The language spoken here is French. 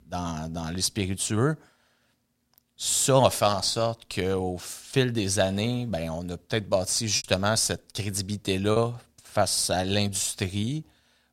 dans, dans les spiritueux. Ça a fait en sorte qu'au fil des années, bien, on a peut-être bâti justement cette crédibilité-là face à l'industrie,